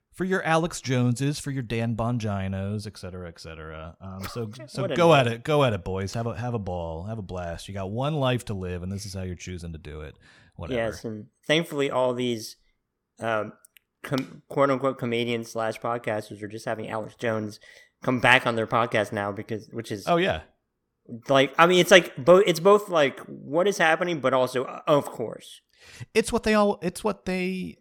For your Alex Joneses, for your Dan Bongino's, et cetera, et cetera. Um, So, so go at it, go at it, boys. Have a have a ball, have a blast. You got one life to live, and this is how you're choosing to do it. Whatever. Yes, and thankfully, all these um, quote unquote comedians slash podcasters are just having Alex Jones come back on their podcast now because, which is oh yeah, like I mean, it's like both. It's both like what is happening, but also, of course. It's what they all. It's what they